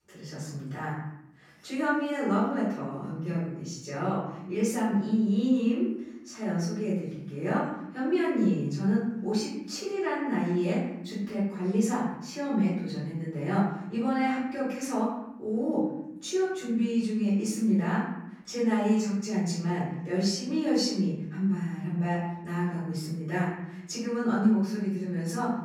들으셨습니다. 주현미의 러브레터 함께하고 계시죠. 1322님, 사연 소개해 드릴게요. 현미 언니, 저는 57이란 나이에 주택 관리사 시험에 도전했는데요. 이번에 합격해서, 오, 취업 준비 중에 있습니다. 제 나이 적지 않지만, 열심히 열심히 한발한발 한발 나아가고 있습니다. 지금은 언니 목소리 들으면서